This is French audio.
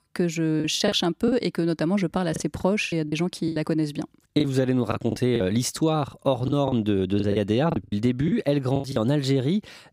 que je cherche un peu, et que notamment je parle à ses proches et à des gens qui la connaissent bien. Et vous allez nous raconter l'histoire hors norme de, de Zaya DR depuis le début. Elle grandit en Algérie.